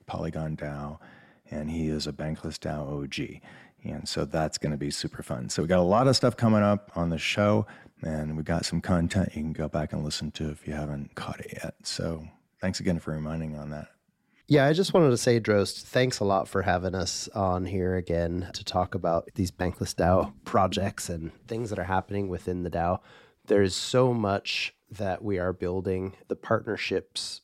Polygon DAO, and he is a Bankless DAO OG. And so that's going to be super fun. So we got a lot of stuff coming up on the show, and we've got some content you can go back and listen to if you haven't caught it yet. So thanks again for reminding me on that. Yeah, I just wanted to say, Drost, thanks a lot for having us on here again to talk about these Bankless DAO projects and things that are happening within the DAO. There is so much that we are building. The partnerships,